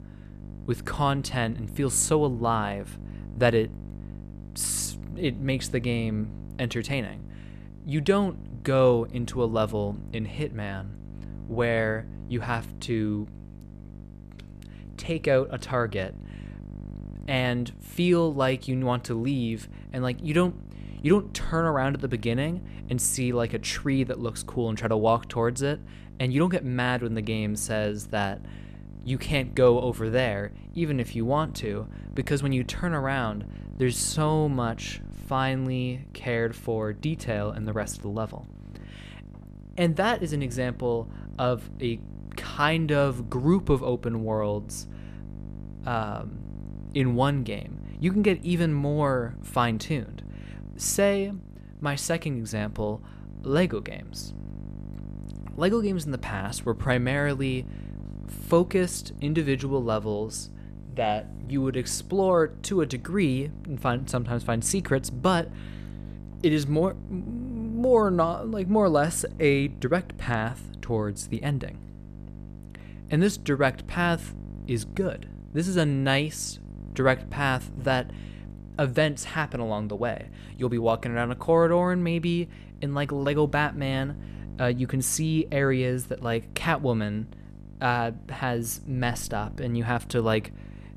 with content and feels so alive that it it makes the game entertaining you don't go into a level in hitman where you have to take out a target and feel like you want to leave and like you don't you don't turn around at the beginning and see like a tree that looks cool and try to walk towards it and you don't get mad when the game says that you can't go over there even if you want to because when you turn around there's so much finely cared for detail in the rest of the level and that is an example of a kind of group of open worlds um, in one game you can get even more fine-tuned say my second example lego games lego games in the past were primarily focused individual levels that you would explore to a degree and find sometimes find secrets but it is more more not like more or less a direct path towards the ending and this direct path is good this is a nice direct path that Events happen along the way. You'll be walking around a corridor, and maybe in like Lego Batman, uh, you can see areas that like Catwoman uh, has messed up, and you have to like